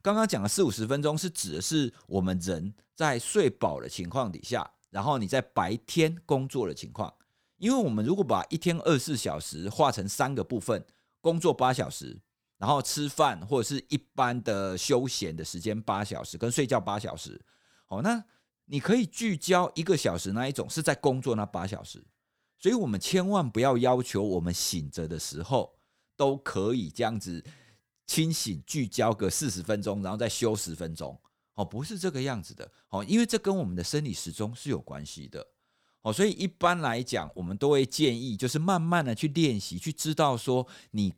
刚刚讲的四五十分钟是指的是我们人在睡饱的情况底下，然后你在白天工作的情况。因为我们如果把一天二十四小时划成三个部分，工作八小时，然后吃饭或者是一般的休闲的时间八小时，跟睡觉八小时。好、哦，那。你可以聚焦一个小时，那一种是在工作那八小时，所以我们千万不要要求我们醒着的时候都可以这样子清醒聚焦个四十分钟，然后再休十分钟哦，不是这个样子的哦，因为这跟我们的生理时钟是有关系的哦，所以一般来讲，我们都会建议就是慢慢的去练习，去知道说你